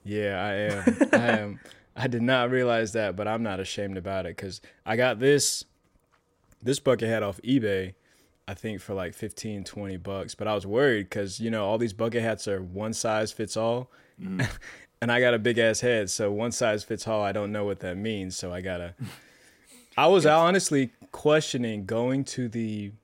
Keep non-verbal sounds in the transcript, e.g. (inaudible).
Yeah, I am. (laughs) I am. I did not realize that, but I'm not ashamed about it because I got this this bucket hat off eBay, I think for like 15, 20 bucks. But I was worried because you know all these bucket hats are one size fits all, mm. (laughs) and I got a big ass head, so one size fits all. I don't know what that means, so I gotta. I was Good honestly time. questioning going to the.